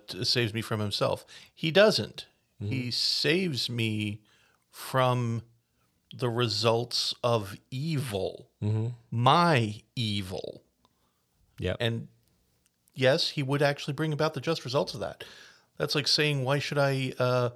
saves me from himself? He doesn't. Mm-hmm. He saves me from the results of evil, mm-hmm. my evil. Yep. and yes he would actually bring about the just results of that that's like saying why should i uh,